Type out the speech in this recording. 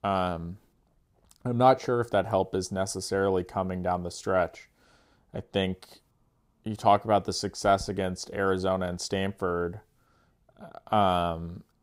I'm not sure if that help is necessarily coming down the stretch. I think you talk about the success against Arizona and Stanford. Um,